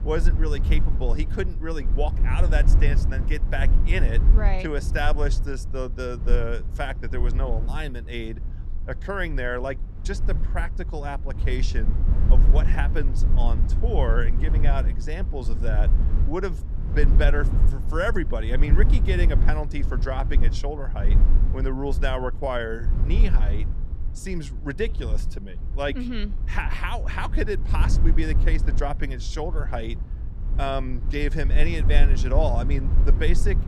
wasn't really capable. He couldn't really walk out of that stance and then get back in it right. to establish this the the the fact that there was no alignment aid. Occurring there, like just the practical application of what happens on tour and giving out examples of that would have been better for, for everybody. I mean, Ricky getting a penalty for dropping at shoulder height when the rules now require knee height seems ridiculous to me. Like, mm-hmm. h- how, how could it possibly be the case that dropping at shoulder height um, gave him any advantage at all? I mean, the basic